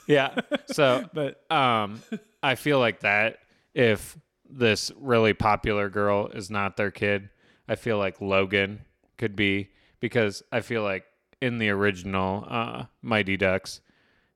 Yeah. So, but um, I feel like that if this really popular girl is not their kid, I feel like Logan could be. Because I feel like in the original uh Mighty Ducks,